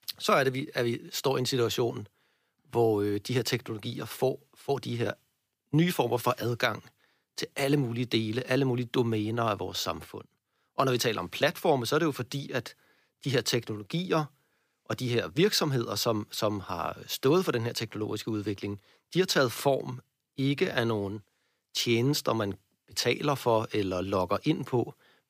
så er det, at vi står i en situation, hvor de her teknologier får, får de her nye former for adgang til alle mulige dele, alle mulige domæner af vores samfund. Og når vi taler om platforme, så er det jo fordi, at de her teknologier og de her virksomheder, som, som har stået for den her teknologiske udvikling, de har taget form ikke af nogle tjenester, man betaler for eller logger ind på,